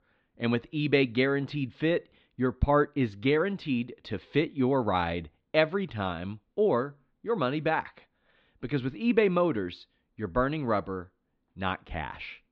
And with eBay Guaranteed Fit, your part is guaranteed to fit your ride every time or your money back. Because with eBay Motors, you're burning rubber, not cash.